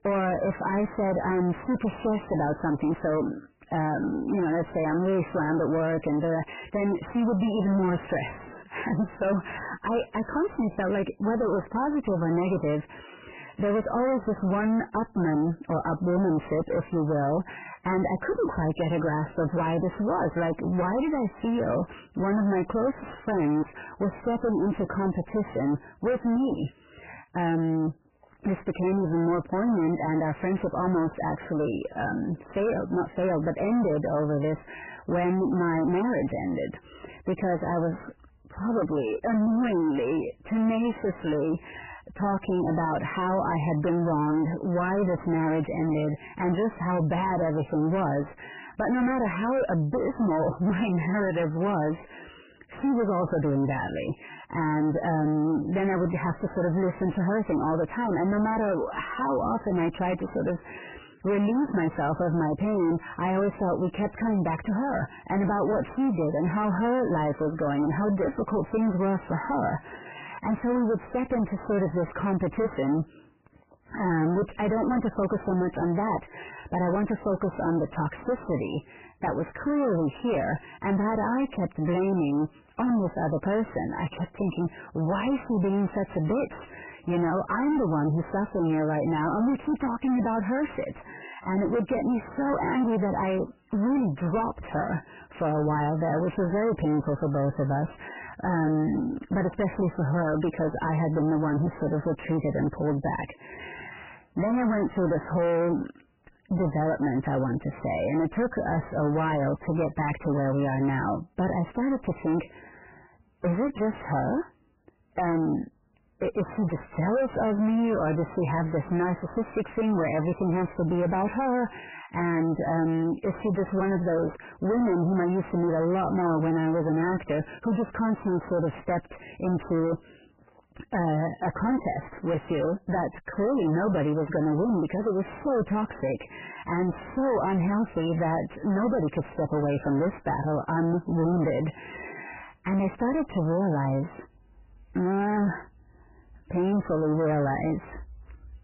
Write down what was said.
Or if I said I'm super stressed about something, so, um, you know, let's say I'm really slammed at work and then she would be even more stressed. and so I, I constantly felt like whether it was positive or negative, there was always this one upman or upwomanship, if you will. And I couldn't quite get a grasp of why this was. Like, why did I feel one of my closest friends was stepping into competition with me? Um, this became even more poignant, and our friendship almost actually um, failed not failed, but ended over this when my marriage ended. Because I was probably annoyingly, tenaciously talking about how I had been wronged, why this marriage ended, and just how bad everything was. But no matter how abysmal my narrative was, she was also doing badly. and um, then i would have to sort of listen to her thing all the time. and no matter how often i tried to sort of relieve myself of my pain, i always felt we kept coming back to her and about what she did and how her life was going and how difficult things were for her. and so we would step into sort of this competition, um, which i don't want to focus so much on that, but i want to focus on the toxicity that was clearly here and that i kept blaming. On this other person. I kept thinking, why is she being such a bitch? You know, I'm the one who's suffering here right now. And we keep talking about her shit. And it would get me so angry that I really dropped her for a while there, which was very painful for both of us. Um, but especially for her, because I had been the one who sort of retreated and pulled back. Then I went through this whole. Development. I want to say, and it took us a while to get back to where we are now. But I started to think: Is it just her? Um, is she just jealous of me, or does she have this narcissistic thing where everything has to be about her? And um, is she just one of those women whom I used to meet a lot more when I was an actor, who just constantly sort of stepped into. A contest with you that clearly nobody was going to win because it was so toxic and so unhealthy that nobody could step away from this battle unwounded. And I started to realize uh, painfully realize